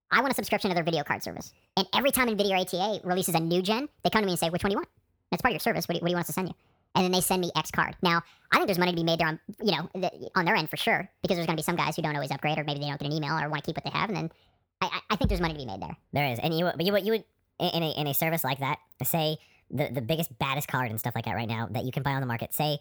I want a subscription to their video card service. And every time NVIDIA ATA releases a new gen, they come to me and say, "Which one do you want?" That's part of your service. What do you, what do you want us to send you? And then they send me X card. Now, I think there's money to be made there on you know the, on their end for sure because there's going to be some guys who don't always upgrade or maybe they don't get an email or want to keep what they have. And then I, I, I think there's money to be made there. There is, and you would, but you would you would, in a in a service like that say the the biggest baddest card and stuff like that right now that you can buy on the market say